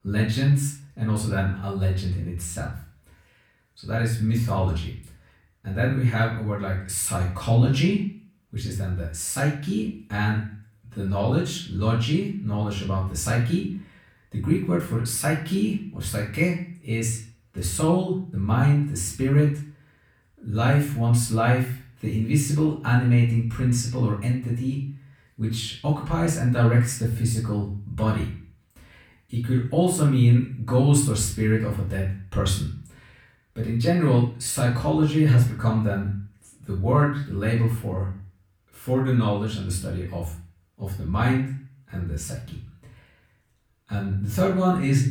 legends, and also then a legend in itself. So that is mythology. And then we have a word like psychology, which is then the psyche and the knowledge, logi, knowledge about the psyche. The Greek word for psyche or psyche is the soul, the mind, the spirit. Life wants life, the invisible animating principle or entity which occupies and directs the physical body. It could also mean ghost or spirit of a dead person. But in general, psychology has become then the word, the label for, for the knowledge and the study of, of the mind and the psyche. And the third one is